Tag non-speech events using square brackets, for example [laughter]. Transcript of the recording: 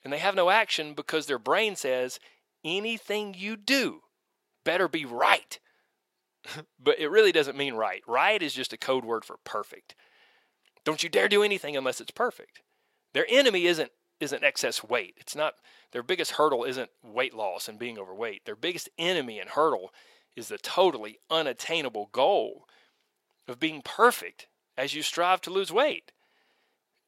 And they have no action because their brain says anything you do better be right. [laughs] but it really doesn't mean right. Right is just a code word for perfect. Don't you dare do anything unless it's perfect. Their enemy isn't isn't excess weight. It's not their biggest hurdle isn't weight loss and being overweight. Their biggest enemy and hurdle is the totally unattainable goal of being perfect as you strive to lose weight.